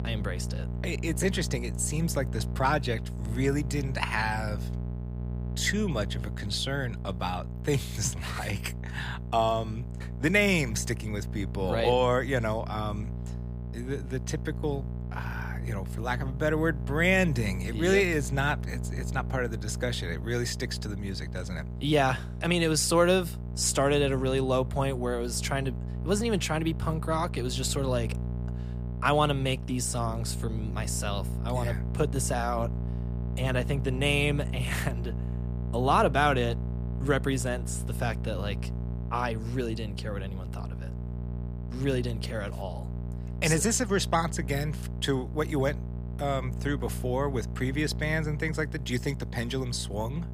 I embraced it. It's interesting. It seems like this project really didn't have too much of a concern about things like um, the name sticking with people, right. or you know, um, the, the typical, uh, you know, for lack of a better word, branding. It really yep. is not. It's it's not part of the discussion. It really sticks to the music, doesn't it? Yeah. I mean, it was sort of started at a really low point where it was trying to. It wasn't even trying to be punk rock. It was just sort of like i want to make these songs for myself i want yeah. to put this out and i think the name and a lot about it represents the fact that like i really didn't care what anyone thought of it really didn't care at all and so, is this a response again to what you went um, through before with previous bands and things like that do you think the pendulum swung